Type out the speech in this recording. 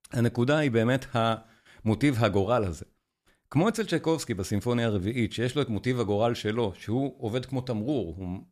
הנקודה היא באמת המוטיב הגורל הזה. כמו אצל צ'קובסקי בסימפוניה הרביעית, שיש לו את מוטיב הגורל שלו, שהוא עובד כמו תמרור, הוא